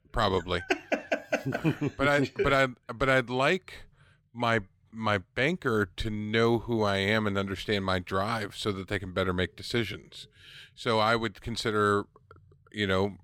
Probably, but I, but I, but I'd like my my banker to know who I am and understand my drive, so that they can better make decisions. So I would consider, you know, my,